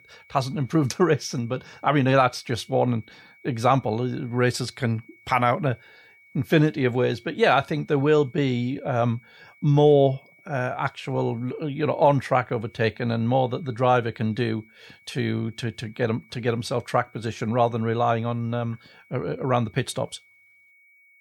it hasn't improved the racing. But I mean, that's just one example. Races can pan out in a infinity of ways but yeah i think there will be um, more uh, actual you know on track overtaken and more that the driver can do to to, to get him, to get himself track position rather than relying on um, around the pit stops